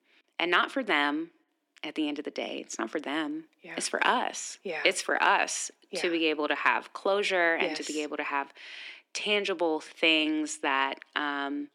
and not for them at the end of the day it's not for them yeah. it's for us yeah. it's for us yeah. to be able to have closure and yes. to be able to have tangible things that um